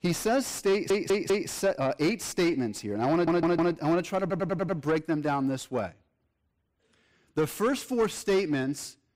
he says state, uh, eight statements here and i want to I try to break them down this way the first four statements